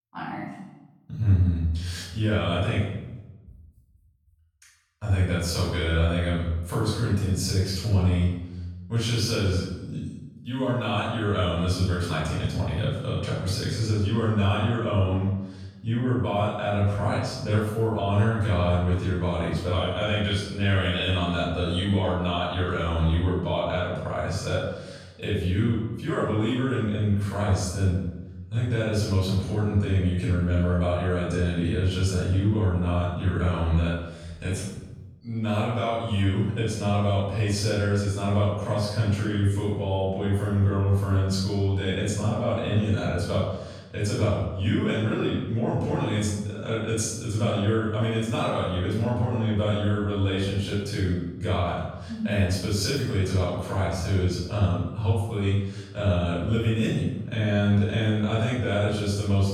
on earth. Mm-hmm. Yeah, I think. I think that's so good. I think of 1 Corinthians six twenty, which just says you are not your own. This is verse nineteen and twenty of, of chapter six. It says you are not your own. You were bought at a price. Therefore honor God with your bodies. But I, I think just narrowing in on that, that you are not your own, you were bought at a price. That if you if you are a believer in, in Christ, then I think that is the most important thing you can remember about your identity is just that you are not your own. That it's not about you it's not about pace setters it's not about cross country football boyfriend girlfriend school date it's not about any of that it's about it's about you and really more importantly it's it's it's about your i mean it's not about you it's more importantly about your relationship to god mm-hmm. and specifically it's about christ who is um hopefully uh living in you and and i think that is just the most